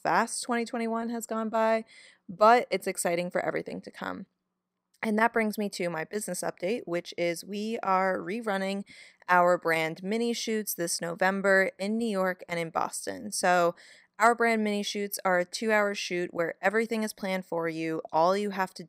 fast 2021 has gone by, but it's exciting for everything to come. And that brings me to my business update, which is we are rerunning our brand mini shoots this November in New York and in Boston. So, our brand mini shoots are a two hour shoot where everything is planned for you, all you have to